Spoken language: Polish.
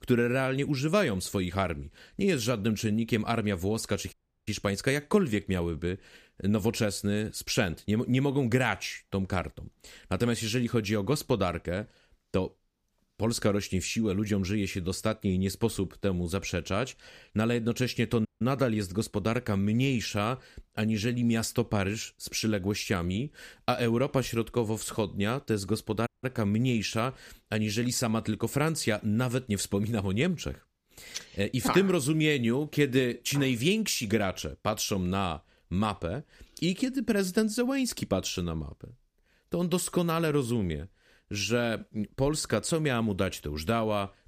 które realnie używają swoich armii. Nie jest żadnym czynnikiem armia włoska czy hiszpańska, jakkolwiek miałyby nowoczesny sprzęt. Nie, nie mogą grać tą kartą. Natomiast jeżeli chodzi o gospodarkę, to. Polska rośnie w siłę, ludziom żyje się dostatniej i nie sposób temu zaprzeczać, no, ale jednocześnie to nadal jest gospodarka mniejsza aniżeli miasto Paryż z przyległościami, a Europa Środkowo-Wschodnia to jest gospodarka mniejsza aniżeli sama tylko Francja, nawet nie wspomina o Niemczech. I w a. tym rozumieniu, kiedy ci najwięksi gracze patrzą na mapę i kiedy prezydent Zełęński patrzy na mapę, to on doskonale rozumie. Że Polska, co miała mu dać, to już dała,